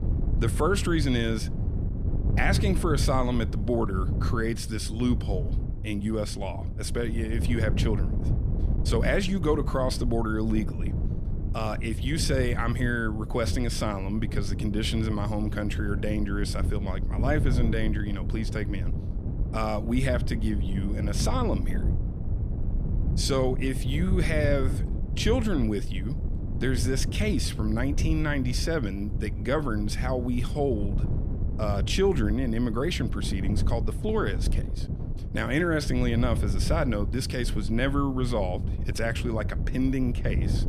The first reason is asking for asylum at the border creates this loophole. In US law, especially if you have children with you. So, as you go to cross the border illegally, uh, if you say, I'm here requesting asylum because the conditions in my home country are dangerous, I feel like my life is in danger, you know, please take me in, uh, we have to give you an asylum hearing. So, if you have children with you, there's this case from 1997 that governs how we hold uh, children in immigration proceedings called the Flores case. Now, interestingly enough, as a side note, this case was never resolved. It's actually like a pending case.